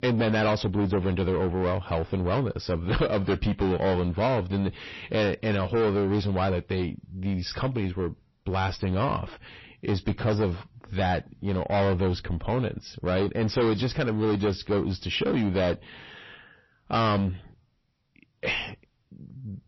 and then that also bleeds over into their overall health and wellness of the, of their people all involved, in the, and and a whole other reason why that they these companies were blasting off is because of that you know all of those components, right? And so it just kind of really just goes to show you that. um